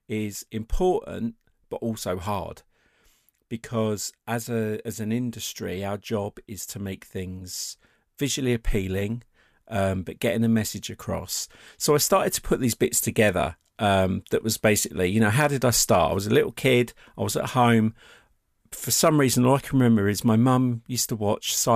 is important but also hard because as a as an industry, our job is to make things visually appealing um but getting a message across so I started to put these bits together um that was basically you know how did I start? I was a little kid, I was at home for some reason all i can remember is my mum used to watch